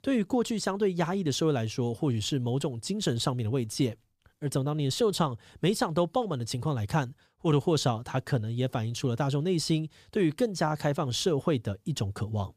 对于过去相对压抑的社会来说，或许是某种精神上面的慰藉。而从当年的秀场每场都爆满的情况来看，或多或少，它可能也反映出了大众内心对于更加开放社会的一种渴望